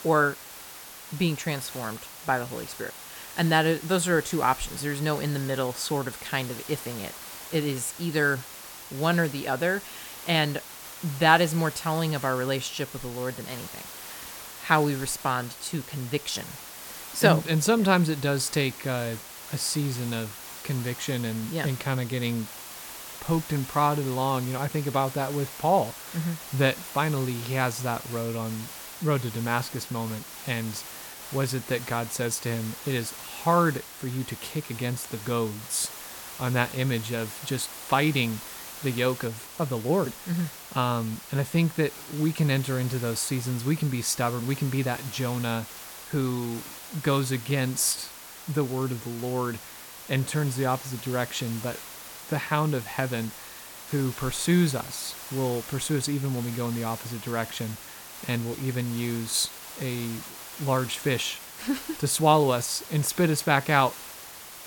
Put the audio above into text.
or being transformed by the Holy Spirit. And that is, those are our two options. There's no in the middle sort of kind of ifing it. It is either one or the other, and that is more telling of our relationship with the Lord than anything. How we respond to conviction. So, and, and sometimes it does take uh, a season of. Conviction and yep. and kind of getting poked and prodded along, you know. I think about that with Paul, mm-hmm. that finally he has that road on road to Damascus moment. And was it that God says to him, "It is hard for you to kick against the goads"? On that image of just fighting the yoke of of the Lord, mm-hmm. Um, and I think that we can enter into those seasons. We can be stubborn. We can be that Jonah who goes against the word of the Lord. And turns the opposite direction, but the hound of heaven, who pursues us, will pursue us even when we go in the opposite direction, and will even use a large fish to swallow us and spit us back out